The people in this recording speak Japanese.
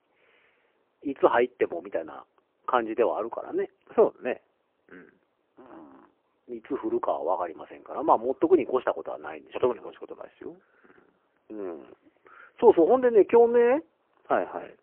いつ入ってもみたいな感じではあるからねそうだねうん三、うん、つ振るかは分かりませんからまあもっとくに越したことはないんでしょうもっとくに越したことないですようんそうそうほんでね今日ね、はいはい